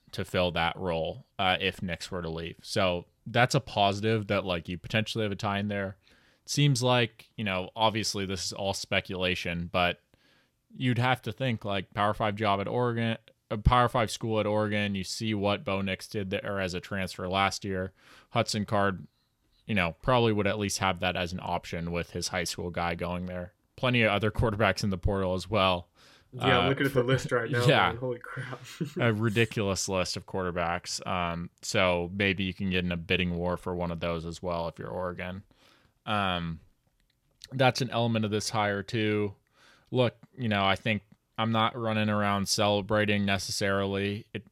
to fill that role uh, if Nicks were to leave. So that's a positive that like you potentially have a tie in there. Seems like you know. Obviously, this is all speculation, but you'd have to think like Power Five job at Oregon, a Power Five school at Oregon. You see what Bo Nix did there as a transfer last year. Hudson Card, you know, probably would at least have that as an option with his high school guy going there. Plenty of other quarterbacks in the portal as well. Yeah, I'm looking uh, at the for, list right now. Yeah, man. holy crap, a ridiculous list of quarterbacks. Um, so maybe you can get in a bidding war for one of those as well if you're Oregon. Um, that's an element of this hire too. Look, you know, I think I'm not running around celebrating necessarily it